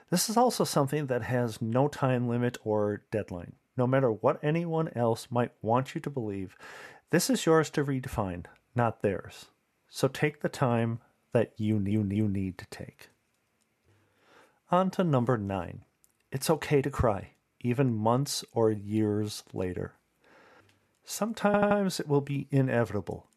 This is also something that has no time limit or deadline. No matter what anyone else might want you to believe, this is yours to redefine, not theirs. So take the time that you need to take. On to number nine it's okay to cry, even months or years later. Sometimes it will be inevitable.